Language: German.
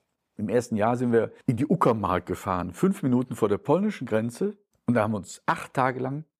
Im ersten Jahr sind wir in die Uckermark gefahren, fünf Minuten vor der polnischen Grenze und da haben wir uns acht Tage lang